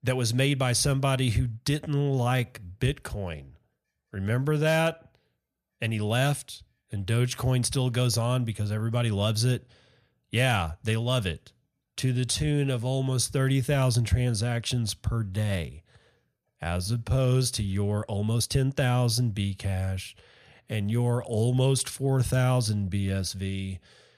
that was made by somebody who didn't like bitcoin Remember that and he left and Dogecoin still goes on because everybody loves it. Yeah, they love it. To the tune of almost 30,000 transactions per day as opposed to your almost 10,000 Bcash and your almost 4,000 BSV.